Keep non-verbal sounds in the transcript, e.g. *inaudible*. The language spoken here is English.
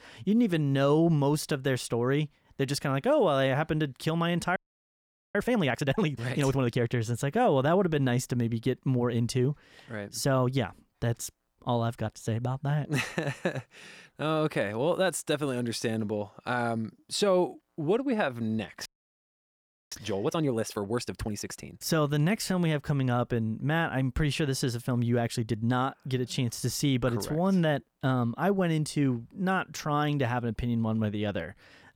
you didn't even know most of their story they're just kind of like oh well i happened to kill my entire family accidentally right. you know with one of the characters and it's like oh well that would have been nice to maybe get more into right so yeah that's all I've got to say about that. *laughs* okay, well, that's definitely understandable. Um, so, what do we have next, Joel? What's on your list for worst of 2016? So, the next film we have coming up, and Matt, I'm pretty sure this is a film you actually did not get a chance to see, but Correct. it's one that um, I went into not trying to have an opinion one way or the other.